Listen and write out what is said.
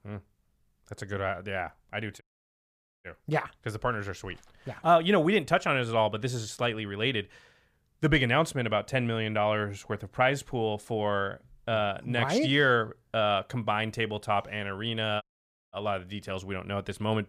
Mm. That's a good. Uh, yeah, I do too. Yeah, because the partners are sweet. Yeah. Uh, you know, we didn't touch on it at all, but this is slightly related. The big announcement about 10 million dollars worth of prize pool for uh, next right? year, uh, combined tabletop and arena. A lot of the details we don't know at this